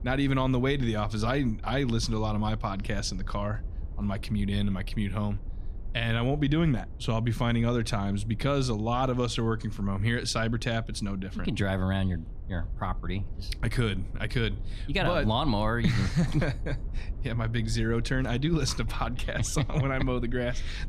not even on the way to the office. I, I listen to a lot of my podcasts in the car on my commute in and my commute home, and I won't be doing that. So I'll be finding other times because a lot of us are working from home here at Cybertap. It's no different. You can drive around your. Your property. Just I could. I could. You got but, a lawnmower. You can- yeah, my big zero turn. I do listen to podcasts when I mow the grass.